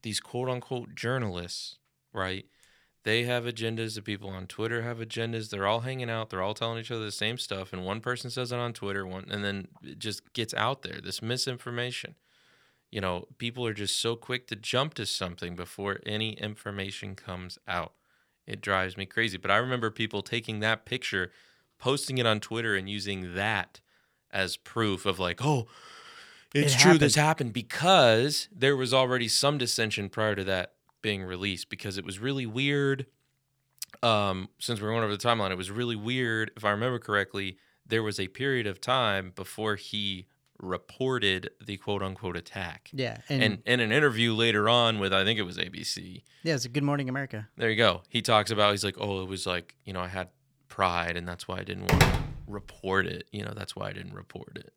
these quote-unquote journalists, right? They have agendas, the people on Twitter have agendas. They're all hanging out, they're all telling each other the same stuff and one person says it on Twitter one and then it just gets out there this misinformation. You know, people are just so quick to jump to something before any information comes out. It drives me crazy, but I remember people taking that picture, posting it on Twitter and using that as proof of like, "Oh, it's it true happened. this happened because there was already some dissension prior to that being released because it was really weird. Um, since we're going over the timeline, it was really weird, if I remember correctly, there was a period of time before he reported the quote unquote attack. Yeah. And, and, and in an interview later on with I think it was ABC. Yeah, it's a good morning America. There you go. He talks about he's like, Oh, it was like, you know, I had pride and that's why I didn't want to report it. You know, that's why I didn't report it.